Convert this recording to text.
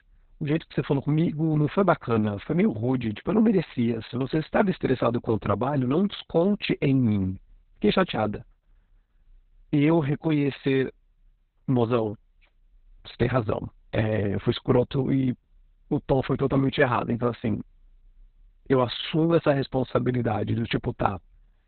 o jeito que você falou comigo não foi bacana. Foi meio rude. Tipo, eu não merecia. Se você estava estressado com o trabalho, não desconte em mim. Fiquei chateada. E eu reconhecer, mozão, você tem razão. É, eu fui escroto e o tom foi totalmente errado. Então, assim, eu assumo essa responsabilidade do tipo, tá